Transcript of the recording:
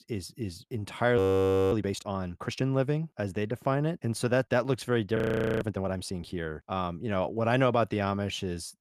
is is entirely based on christian living as they define it and so that that looks very different than what i'm seeing here um, you know what i know about the amish is